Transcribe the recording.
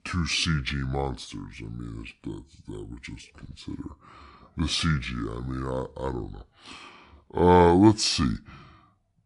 two cg monsters i mean it's, that, that would just consider the cg i mean i, I don't know uh, let's see